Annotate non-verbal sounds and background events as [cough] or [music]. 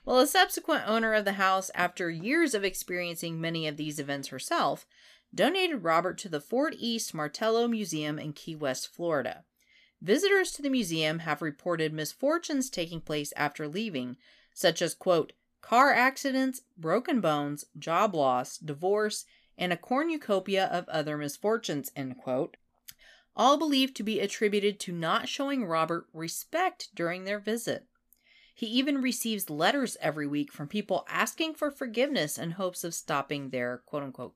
[laughs] well, a subsequent owner of the house, after years of experiencing many of these events herself... Donated Robert to the Fort East Martello Museum in Key West, Florida. Visitors to the museum have reported misfortunes taking place after leaving, such as, quote, car accidents, broken bones, job loss, divorce, and a cornucopia of other misfortunes, end quote, all believed to be attributed to not showing Robert respect during their visit. He even receives letters every week from people asking for forgiveness in hopes of stopping their, quote